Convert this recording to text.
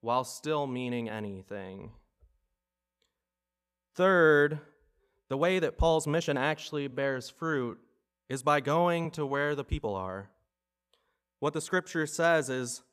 while still meaning anything. Third, the way that Paul's mission actually bears fruit is by going to where the people are. What the scripture says is